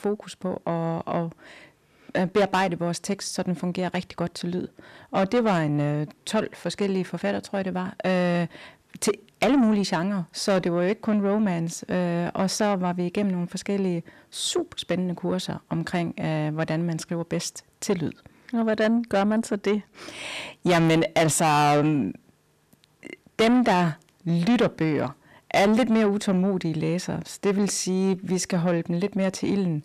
fokus på at, at bearbejde vores tekst, så den fungerer rigtig godt til lyd. Og det var en uh, 12 forskellige forfatter, tror jeg det var. Uh, til alle mulige genrer, så det var jo ikke kun romance. Og så var vi igennem nogle forskellige super spændende kurser omkring, hvordan man skriver bedst til lyd. Og hvordan gør man så det? Jamen altså, dem der lytter bøger er lidt mere utålmodige læsere. Det vil sige, at vi skal holde dem lidt mere til ilden.